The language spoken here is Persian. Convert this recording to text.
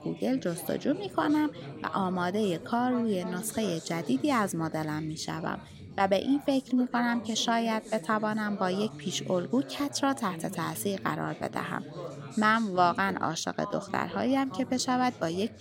گوگل جستجو می کنم و آماده ی کار روی نسخه جدیدی از مدلم می شوم و به این فکر می کنم که شاید بتوانم با یک پیش الگو کت را تحت تاثیر قرار بدهم. من واقعا عاشق دخترهاییم که بشود با یک